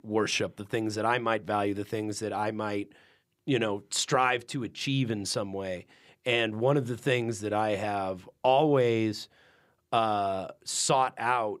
worship, the things that I might value, the things that I might, you know, strive to achieve in some way. And one of the things that I have always uh, sought